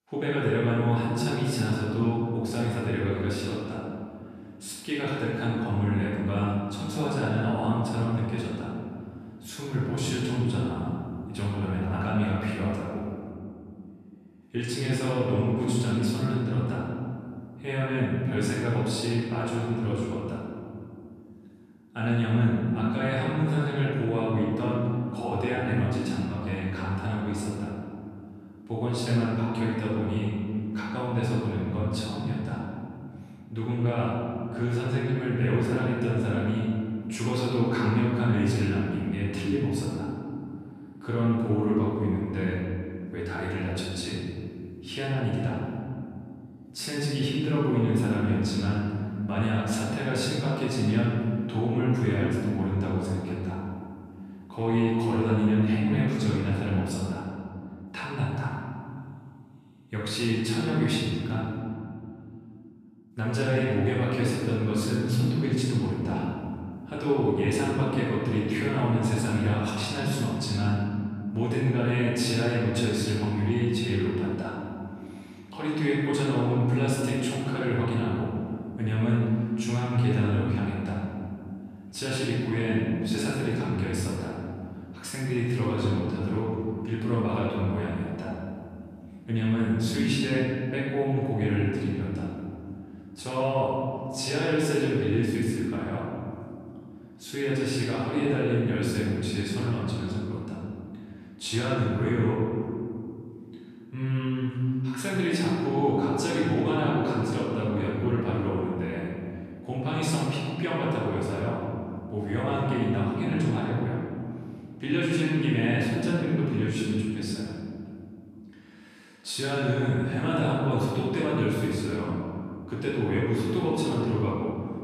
후배가 내려간 후 한참이 지나서도 옥상에서 내려가기가 싫었다. 습기가 가득한 건물 내부가 청소하지 않은 어항처럼 느껴졌다. 숨을 못쉴 정도잖아. 이 정도라면 아가미가 필요하다고. 1층에서 농구부 주장이 손을 흔들었다. 혜연은 별 생각 없이 마주 흔들어 주었다. 아는 형은 아까의 한문 선생을 보호하고 있던 거대한 에너지 장막에 감탄하고 있었다. 보건실에만 박혀 있다 보니 가까운 데서 보는 건 처음이었다. 누군가 그 선생님을 매우 사랑했던 사람이 죽어서도 강력한 의지를 남긴 게 틀림없었다. 그런 보호를 받고 있는데 왜 다리를 낮췄지? 희한한 일이다. 친해지기 힘들어 보이는 사람이었지만 만약 사태가 심각해지면 도움을 구해야 할지도 모른다고 생각했다. 거의 걸어다니는 행운의 부적이나 다름없었다. 탐났다. 역시 천여 귀신일까? 남자의 목에 박혀 있었던 것은 손톱일지도 모른다. 하도 예상밖의 것들이 튀어나오는 세상이라 확신할 순 없지만 모든 간에 지하에 묻혀있을 확률이 제일 높았다. 허리 뒤에 꽂아놓은 플라스틱 총칼을 확인하고 은영은 중앙 계단으로 향했다. 지하실 입구엔 쇠사슬이 감겨 있었다. 학생들이 들어가지 못하도록 일부러 막아둔 모양이었다. 은영은 수의실에 빼꼼 고개를 들이밀었다. 저 지하 열쇠 좀 빌릴 수 있을까요? 수의 아저씨가 허리에 달린 열쇠 뭉치에 손을 얹으면서 물었다. 지하는 왜요? 음, 학생들이 자꾸 갑자기 모가 나고 간지럽다고 연고를 바르러 오는데, 곰팡이성 피부병 같아 보여서요. 뭐 위험한 게 있나 확인을 좀 하려고요. 빌려주시는 김에 손전등도 빌려주시면 좋겠어요. 지하는 해마다 한번 소독대만 열수 있어요. 그때도 외부 소독업체만 들어가고